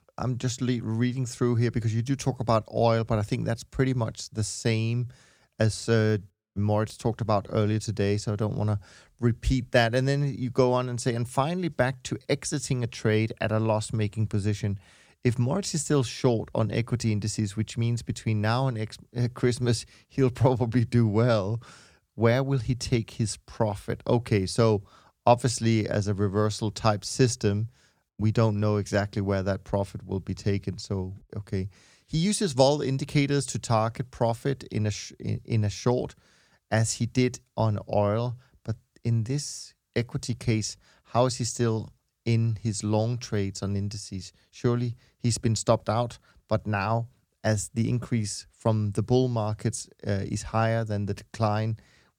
I'm just le- reading through here because you do talk about oil, but I think that's pretty much the same as uh, Moritz talked about earlier today. So I don't want to repeat that. And then you go on and say, and finally back to exiting a trade at a loss making position. If Moritz is still short on equity indices, which means between now and Ex- uh, Christmas, he'll probably do well where will he take his profit? okay, so obviously as a reversal type system, we don't know exactly where that profit will be taken. so, okay. he uses vol indicators to target profit in a, sh- in a short, as he did on oil. but in this equity case, how is he still in his long trades on indices? surely he's been stopped out. but now, as the increase from the bull markets uh, is higher than the decline,